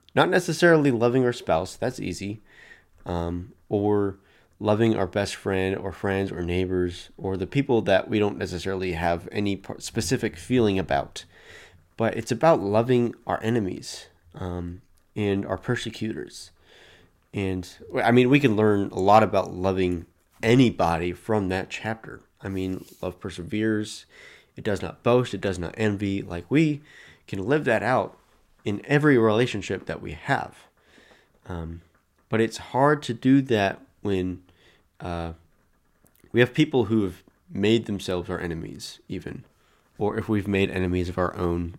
Not necessarily loving our spouse, that's easy, um, or loving our best friend or friends or neighbors or the people that we don't necessarily have any specific feeling about. But it's about loving our enemies um, and our persecutors. And I mean, we can learn a lot about loving anybody from that chapter. I mean, love perseveres. It does not boast. It does not envy. Like we can live that out in every relationship that we have. Um, but it's hard to do that when uh, we have people who have made themselves our enemies, even, or if we've made enemies of our own.